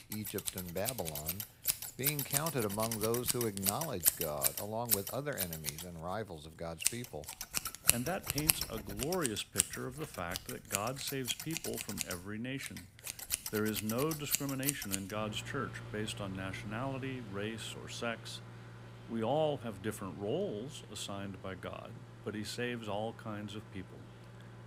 Egypt and Babylon. Being counted among those who acknowledge God, along with other enemies and rivals of God's people. And that paints a glorious picture of the fact that God saves people from every nation. There is no discrimination in God's church based on nationality, race, or sex. We all have different roles assigned by God, but He saves all kinds of people.